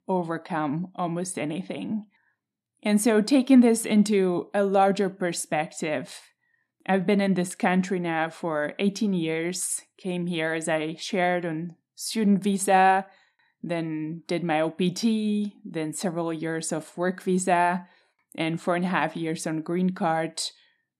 overcome almost anything. And so, taking this into a larger perspective, I've been in this country now for 18 years, came here as I shared on student visa then did my opt then several years of work visa and four and a half years on green card